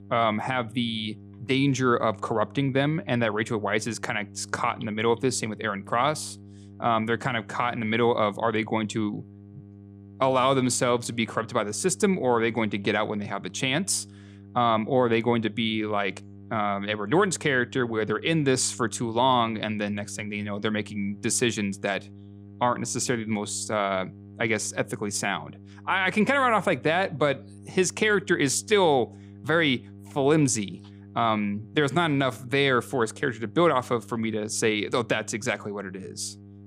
um, have the danger of corrupting them, and that Rachel Weiss is kind of caught in the middle of this. Same with Aaron Cross. Um, they're kind of caught in the middle of are they going to allow themselves to be corrupted by the system, or are they going to get out when they have the chance, um, or are they going to be like, um, Edward Norton's character where they're in this for too long and then next thing they know they're making decisions that aren't necessarily the most, uh, I guess, ethically sound. I, I can kind of run off like that, but his character is still very flimsy. Um, there's not enough there for his character to build off of for me to say, though that's exactly what it is.